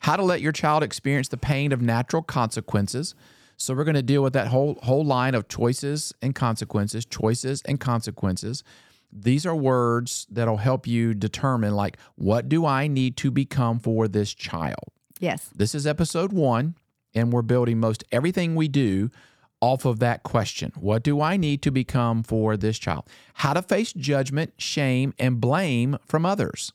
how to let your child experience the pain of natural consequences so we're going to deal with that whole whole line of choices and consequences choices and consequences these are words that'll help you determine like what do i need to become for this child yes this is episode one and we're building most everything we do off of that question. What do I need to become for this child? How to face judgment, shame, and blame from others.